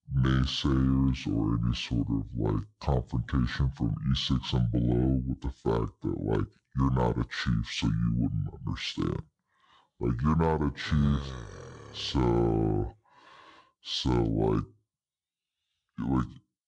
naysayers or any sort of like confrontation from e6 and below with the fact that like you're not a chief so you wouldn't understand like you're not a chief so so like like